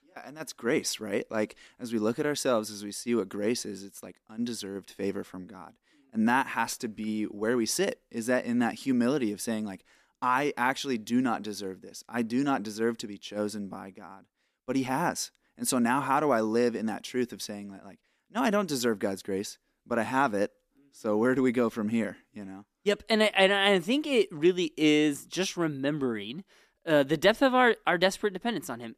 Yeah, and that's grace, right? Like as we look at ourselves as we see what grace is, it's like undeserved favor from God. And that has to be where we sit. Is that in that humility of saying like I actually do not deserve this. I do not deserve to be chosen by God, but he has. And so now how do I live in that truth of saying that like no, I don't deserve God's grace, but I have it. So where do we go from here, you know? Yep, and I, and I think it really is just remembering uh, the depth of our, our desperate dependence on him